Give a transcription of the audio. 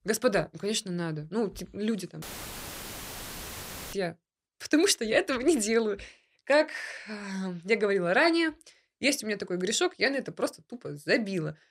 господа, ну конечно, надо. Ну, люди там Засмеялась я, потому что я этого не делаю. Как я говорила ранее, есть у меня такой грешок, я на это просто тупо забила.